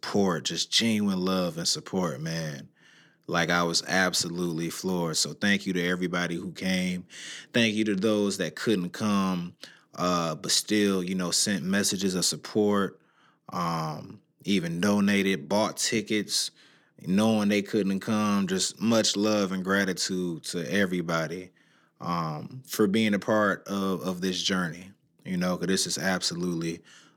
just genuine love and support, man. Like I was absolutely floored. So thank you to everybody who came. Thank you to those that couldn't come uh, but still you know, sent messages of support, um, even donated, bought tickets. Knowing they couldn't come, just much love and gratitude to everybody um, for being a part of, of this journey, you know, because this is absolutely